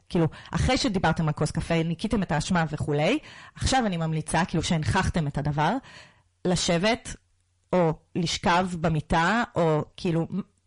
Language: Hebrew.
כאילו, אחרי שדיברתם על כוס קפה, ניקיתם את האשמה וכולי, עכשיו אני ממליצה, כאילו, שהנכחתם את הדבר, לשבת, או לשכב במיטה, או כאילו,